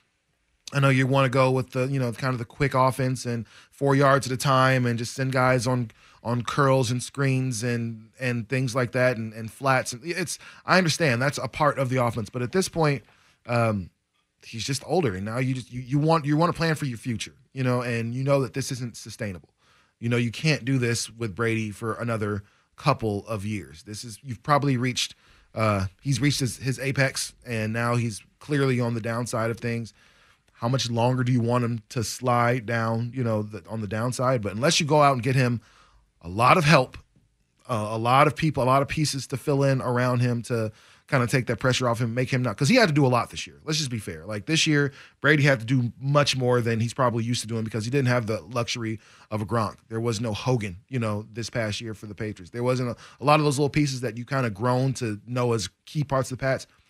I know you want to go with the, you know, kind of the quick offense and four yards at a time, and just send guys on on curls and screens and and things like that and, and flats. It's I understand that's a part of the offense, but at this point, um, he's just older. And now you just you, you want you want to plan for your future, you know, and you know that this isn't sustainable. You know, you can't do this with Brady for another couple of years. This is you've probably reached uh, he's reached his, his apex, and now he's clearly on the downside of things how much longer do you want him to slide down you know the, on the downside but unless you go out and get him a lot of help uh, a lot of people a lot of pieces to fill in around him to kind of take that pressure off him make him not cuz he had to do a lot this year let's just be fair like this year Brady had to do much more than he's probably used to doing because he didn't have the luxury of a Gronk there was no Hogan you know this past year for the Patriots there wasn't a, a lot of those little pieces that you kind of grown to know as key parts of the Pats